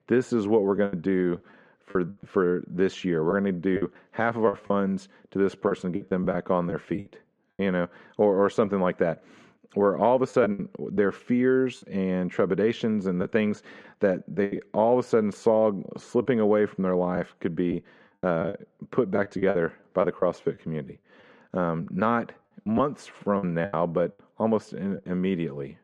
this is what we're going to do for, for this year? We're going to do half of our funds to this person, get them back on their feet, you know, or, or something like that, where all of a sudden their fears and trepidations and the things that they all of a sudden saw slipping away from their life could be uh, put back together by the CrossFit community. Um, not months from now, but almost in, immediately